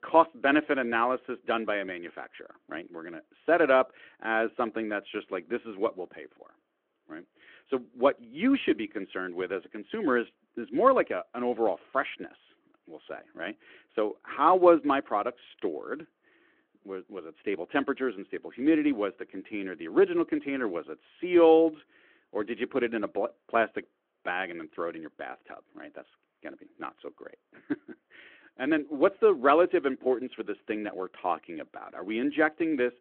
cost benefit analysis done by a manufacturer right we're going to set it up as something that's just like this is what we'll pay for right so what you should be concerned with as a consumer is, is more like a, an overall freshness we'll say right so how was my product stored was, was it stable temperatures and stable humidity was the container the original container was it sealed or did you put it in a bl- plastic bag and then throw it in your bathtub right that's Going to be not so great. and then, what's the relative importance for this thing that we're talking about? Are we injecting this